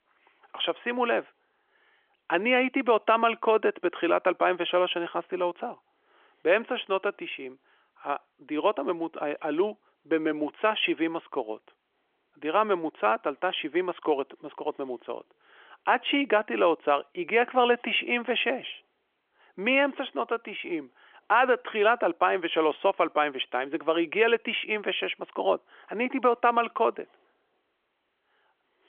עכשיו, שימו לב, אני הייתי באותה מלכודת בתחילת 2003 שנכנסתי לאוצר. באמצע שנות ה-90, הדירות הממוצ... עלו בממוצע 70 משכורות. הדירה הממוצעת עלתה 70 משכורות ממוצעות. עד שהגעתי לאוצר, הגיע כבר ל-96. מאמצע שנות ה-90, עד תחילת 2003, סוף 2002, זה כבר הגיע ל-96 משכורות. אני הייתי באותה מלכודת.